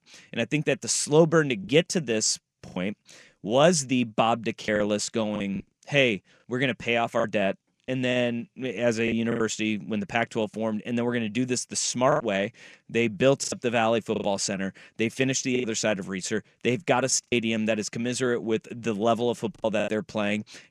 and I think that the slow burn to get to this point, was the bob de going hey we're going to pay off our debt and then as a university when the pac 12 formed and then we're going to do this the smart way they built up the valley football center they finished the other side of reese they've got a stadium that is commensurate with the level of football that they're playing